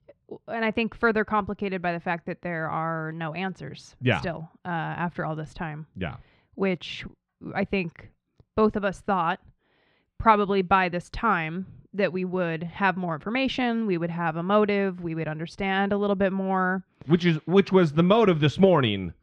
And I think further complicated by the fact that there are no answers yeah. still uh, after all this time. Yeah, which I think both of us thought probably by this time that we would have more information, we would have a motive, we would understand a little bit more. Which is which was the motive this morning